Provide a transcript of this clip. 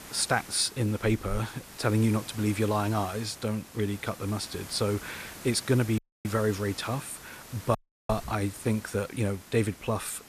stats in the paper telling you not to believe your lying eyes don't really cut the mustard. So it's going to be very, very tough. But I think that, you know, David Plough